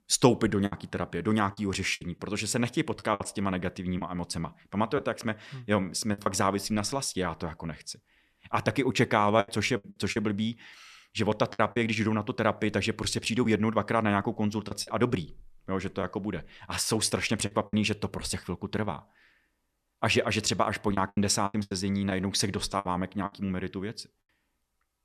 vstoupit do nějaké terapie, do nějakého řešení, protože se nechtějí potkávat s těma negativníma emocema. Pamatujete, jak jsme, hmm. jo, jsme fakt závislí na slasti, já to jako nechci. A taky očekávají, což je, což je, blbý, že od ta terapie, když jdou na tu terapii, takže prostě přijdou jednou, dvakrát na nějakou konzultaci a dobrý, jo, že to jako bude. A jsou strašně překvapený, že to prostě chvilku trvá. A že, a že třeba až po nějakým desátém sezení najednou se dostáváme k nějakému meritu věci.